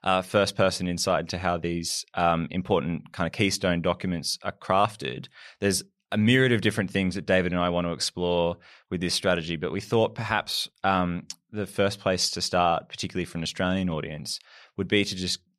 uh, first person insight into how these um, important kind of keystone documents are crafted there's a myriad of different things that David and I want to explore with this strategy, but we thought perhaps um, the first place to start, particularly for an Australian audience, would be to just